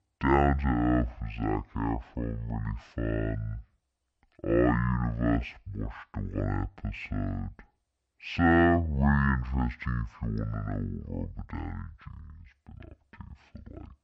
Down to Earth with Zach Efron, really fun. Our Universe, watched the one episode. so really interesting if you want to know what Robert Downey Jr.'s been up to for